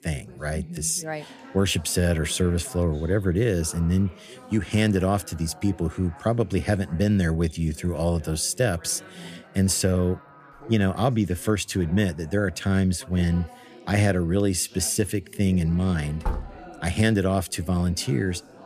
thing, right? Mm-hmm, this right. worship set or service flow or whatever it is. And then you hand it off to these people who probably haven't been there with you through all of those steps. Mm-hmm. And so, you know, I'll be the first to admit that there are times when I had a really specific thing in mind. I hand it off to volunteers.